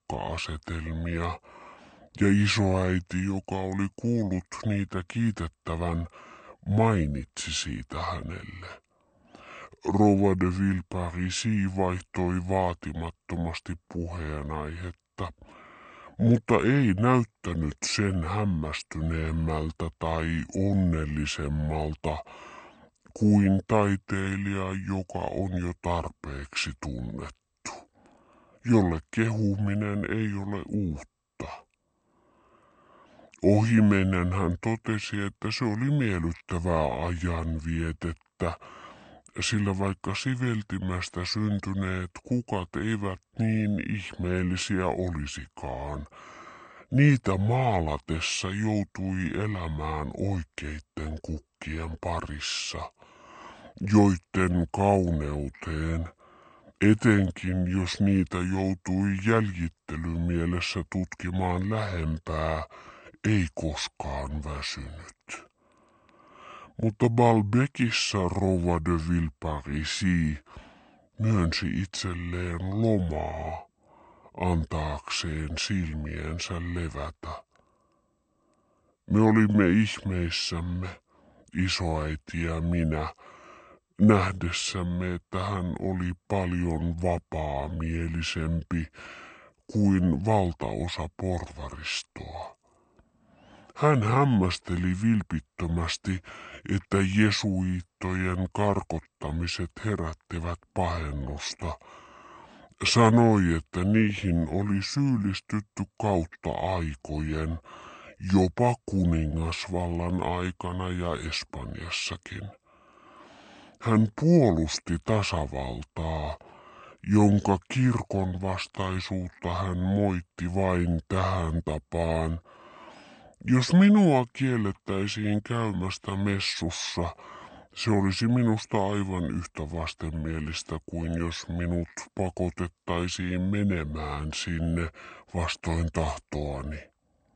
ja isoäiti, joka oli kuullut niitä kiitettävän, mainitsi siitä hänelle. Rova de Villeparisi vaihtoi vaatimattomasti puheenaihetta, mutta ei näyttänyt sen hämmästyneemmältä tai onnellisemmalta kuin taiteilija, joka on jo tarpeeksi tunnettu, jolle kehuminen ei ole uutta. Ohimennen hän totesi, että se oli miellyttävää ajan vietettä sillä vaikka siveltimästä syntyneet kukat eivät niin ihmeellisiä olisikaan, niitä maalatessa joutui elämään oikeitten kukkien parissa, joiden kauneuteen, etenkin jos niitä joutui jäljittelymielessä tutkimaan lähempää, ei koskaan väsynyt. Mutta Balbekissa Rova de Parisi myönsi itselleen lomaa, antaakseen silmiensä levätä. Me olimme ihmeissämme, isoäiti ja minä, nähdessämme, että hän oli paljon vapaa-mielisempi kuin valtaosa porvaristoa. Hän hämmästeli vilpittömästi, että jesuiittojen karkottamiset herättivät pahennusta. Sanoi, että niihin oli syyllistytty kautta aikojen, jopa kuningasvallan aikana ja Espanjassakin. Hän puolusti tasavaltaa, jonka kirkon vastaisuutta hän moitti vain tähän tapaan, jos minua kiellettäisiin käymästä messussa, se olisi minusta aivan yhtä vastenmielistä kuin jos minut pakotettaisiin menemään sinne vastoin tahtoani.